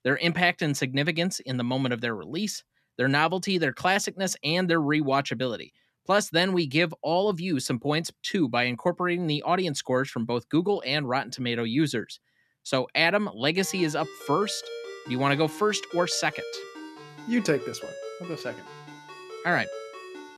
their impact and significance in the moment of their release, their novelty, their classicness, and their rewatchability. Plus, then we give all of you some points too by incorporating the audience scores from both Google and Rotten Tomato users. So, Adam, Legacy is up first. Do you want to go first or second? You take this one. I'll go second. All right.